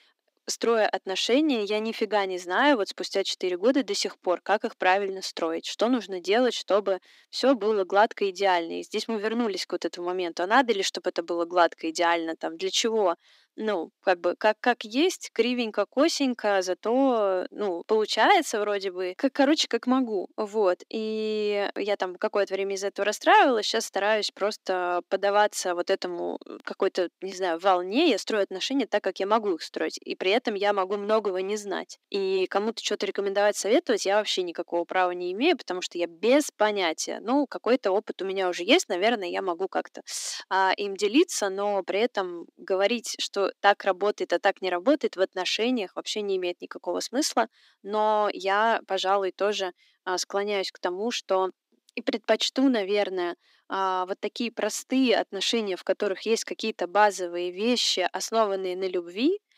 строя отношения, я нифига не знаю, вот спустя 4 года до сих пор, как их правильно строить, что нужно делать, чтобы все было гладко идеально. И здесь мы вернулись к вот этому моменту. А надо ли, чтобы это было гладко идеально? Там, для чего? ну, как бы, как, как есть, кривенько, косенько, зато, ну, получается вроде бы, как, короче, как могу, вот, и я там какое-то время из-за этого расстраивалась, сейчас стараюсь просто поддаваться вот этому какой-то, не знаю, волне, я строю отношения так, как я могу их строить, и при этом я могу многого не знать, и кому-то что-то рекомендовать, советовать я вообще никакого права не имею, потому что я без понятия, ну, какой-то опыт у меня уже есть, наверное, я могу как-то а, им делиться, но при этом говорить, что так работает, а так не работает в отношениях, вообще не имеет никакого смысла. Но я, пожалуй, тоже склоняюсь к тому, что и предпочту, наверное, вот такие простые отношения, в которых есть какие-то базовые вещи, основанные на любви